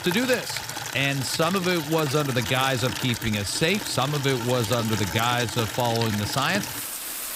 to do this. And some of it was under the guise of keeping us safe, some of it was under the guise of following the science.